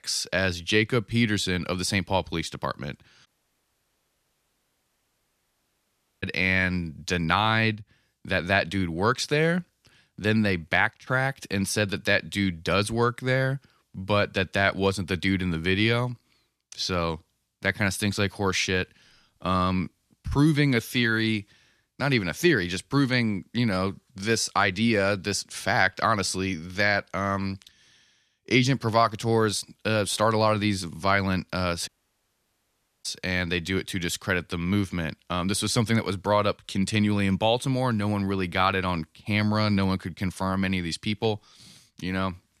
as Jacob Peterson of the St. Paul Police Department. ahead and denied that that dude works there. Then they backtracked and said that that dude does work there, but that that wasn't the dude in the video. So that kind of stinks like horse shit. Um, proving a theory, not even a theory, just proving, you know. This idea, this fact, honestly, that um, agent provocateurs uh, start a lot of these violent uh, situations protests and they do it to discredit the movement. Um, this was something that was brought up continually in Baltimore. No one really got it on camera. No one could confirm any of these people, you know,